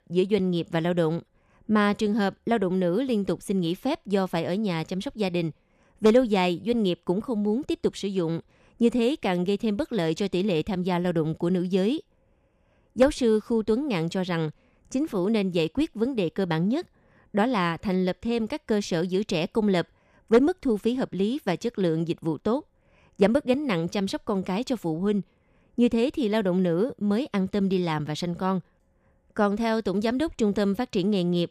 giữa doanh nghiệp và lao động, mà trường hợp lao động nữ liên tục xin nghỉ phép do phải ở nhà chăm sóc gia đình. Về lâu dài, doanh nghiệp cũng không muốn tiếp tục sử dụng, như thế càng gây thêm bất lợi cho tỷ lệ tham gia lao động của nữ giới. Giáo sư Khu Tuấn Ngạn cho rằng, chính phủ nên giải quyết vấn đề cơ bản nhất, đó là thành lập thêm các cơ sở giữ trẻ công lập với mức thu phí hợp lý và chất lượng dịch vụ tốt, giảm bớt gánh nặng chăm sóc con cái cho phụ huynh, như thế thì lao động nữ mới an tâm đi làm và sinh con. Còn theo Tổng Giám đốc Trung tâm Phát triển Nghề nghiệp